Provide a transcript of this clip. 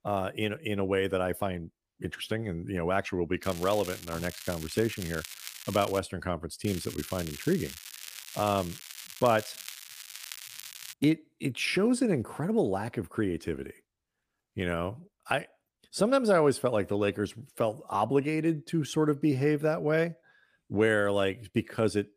in in a way that i find interesting and you know actually will become relevant in our next conversation here about western conference teams that we find intriguing um but it it shows an incredible lack of creativity you know i sometimes i always felt like the lakers felt obligated to sort of behave that way where like because it